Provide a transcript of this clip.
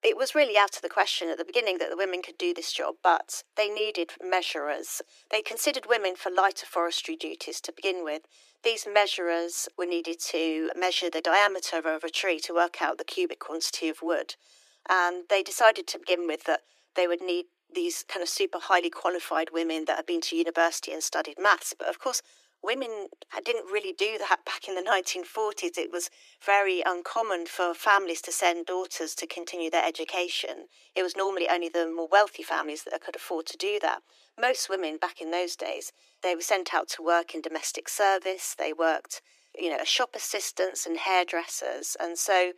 it was really out of the question at the beginning that the women could do this job, but they needed measurers. They considered women for lighter forestry duties to begin with. These measurers were needed to measure the diameter of a tree to work out the cubic quantity of wood. And they decided to begin with that they would need these kind of super highly qualified women that had been to university and studied maths. But of course, women didn't really do that back in the 1940s it was very uncommon for families to send daughters to continue their education it was normally only the more wealthy families that could afford to do that most women back in those days they were sent out to work in domestic service they worked you know shop assistants and hairdressers and so